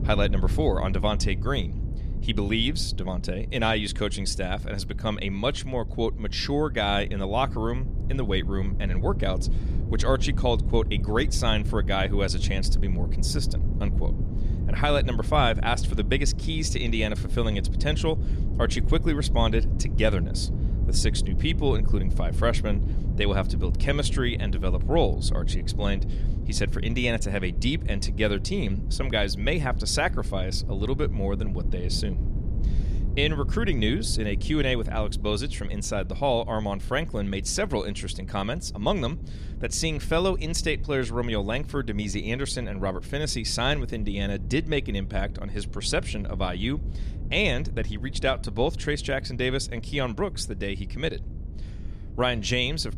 highlight number four on devonte green he believes devonte in iu's coaching staff and has become a much more quote mature guy in the locker room in the weight room and in workouts which archie called quote a great sign for a guy who has a chance to be more consistent unquote and highlight number five asked for the biggest keys to indiana fulfilling its potential archie quickly responded togetherness with six new people, including five freshmen, they will have to build chemistry and develop roles, Archie explained. He said for Indiana to have a deep and together team, some guys may have to sacrifice a little bit more than what they assume. In recruiting news, in a QA with Alex Bozic from Inside the Hall, Armand Franklin made several interesting comments, among them that seeing fellow in-state players Romeo Langford, demisi Anderson, and Robert Finnessy sign with Indiana did make an impact on his perception of IU. And that he reached out to both Trace Jackson Davis and Keon Brooks the day he committed. Ryan James of